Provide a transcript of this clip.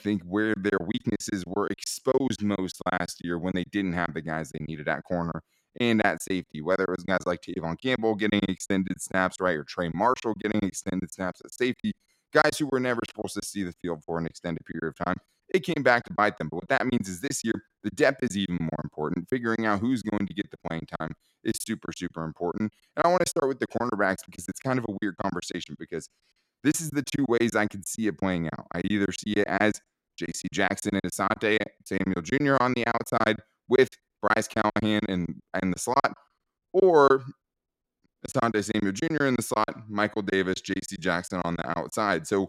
think where their weaknesses were exposed most last year when they didn't have the guys they needed at corner and at safety, whether it was guys like Tavon Campbell getting extended snaps, right? Or Trey Marshall getting extended snaps at safety, guys who were never supposed to see the field for an extended period of time. It came back to bite them. But what that means is this year, the depth is even more important. Figuring out who's going to get the playing time is super, super important. And I want to start with the cornerbacks because it's kind of a weird conversation. Because this is the two ways I can see it playing out. I either see it as JC Jackson and Asante Samuel Jr. on the outside with Bryce Callahan in, in the slot, or Asante Samuel Jr. in the slot, Michael Davis, JC Jackson on the outside. So